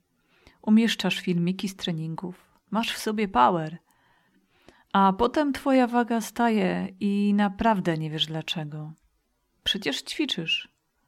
umieszczasz filmiki z treningów, masz w sobie power. A potem twoja waga staje i naprawdę nie wiesz dlaczego. Przecież ćwiczysz.